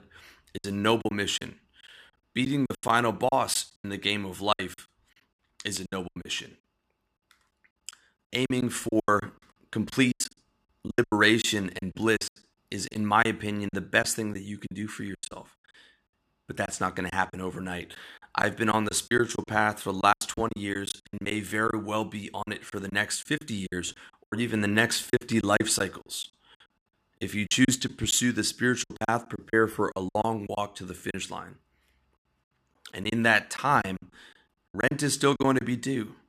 is a noble mission. Beating the final boss in the game of life is a noble mission. Aiming for complete liberation and bliss is, in my opinion, the best thing that you can do for yourself. But that's not going to happen overnight. I've been on the spiritual path for the last 20 years and may very well be on it for the next 50 years. Or even the next 50 life cycles. If you choose to pursue the spiritual path, prepare for a long walk to the finish line. And in that time, rent is still going to be due,